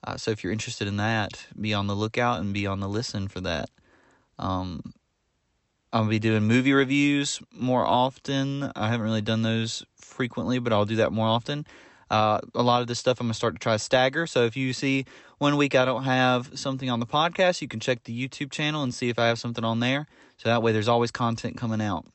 Uh, so if you're interested in that, be on the lookout and be on the listen for that. Um, I'll be doing movie reviews more often. I haven't really done those frequently, but I'll do that more often. Uh, a lot of this stuff I'm going to start to try to stagger. So if you see one week I don't have something on the podcast, you can check the YouTube channel and see if I have something on there. So that way there's always content coming out.